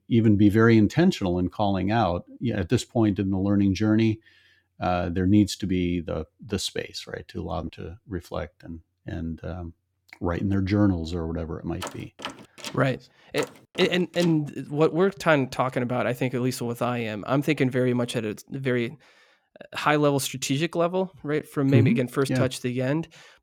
even be very intentional in calling out. Yeah, at this point in the learning journey, uh, there needs to be the the space, right, to allow them to reflect and and um, write in their journals or whatever it might be. Right. It, and and what we're kind of talking about, I think, at least with I am, I'm thinking very much at a very high level strategic level, right from maybe mm-hmm. again first yeah. touch the end,